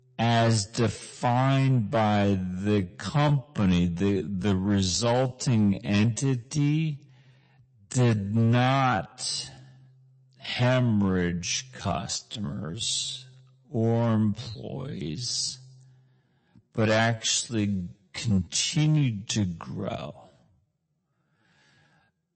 as defined by the company, the, the resulting entity did not hemorrhage customers or employees, but actually continued to grow.